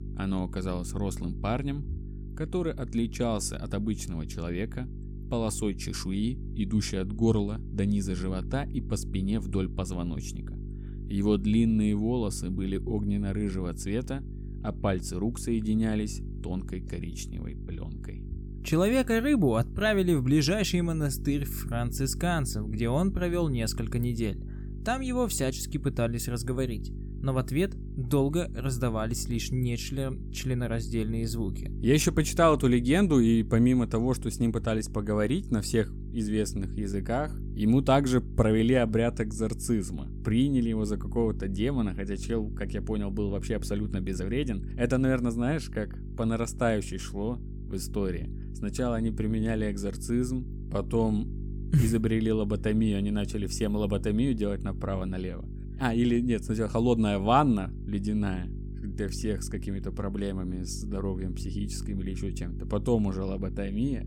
оно оказалось рослым парнем, который отличался от обычного человека, Полосой чешуи, идущей от горла до низа живота и по спине вдоль позвоночника. Его длинные волосы были огненно-рыжего цвета, а пальцы рук соединялись тонкой коричневой пленкой. Человека и рыбу отправили в ближайший монастырь францисканцев, где он провел несколько недель. Там его всячески пытались разговорить. Но в ответ долго раздавались лишь не членораздельные звуки. Я еще почитал эту легенду, и помимо того, что с ним пытались поговорить на всех известных языках, ему также провели обряд экзорцизма, приняли его за какого-то демона, хотя чел, как я понял, был вообще абсолютно безвреден. Это, наверное, знаешь, как по-нарастающей шло в истории: сначала они применяли экзорцизм, потом изобрели лоботомию, они начали всем лоботомию делать направо-налево. А, или нет, сначала холодная ванна, ледяная, для всех с какими-то проблемами, с здоровьем психическим или еще чем-то. Потом уже лоботомия,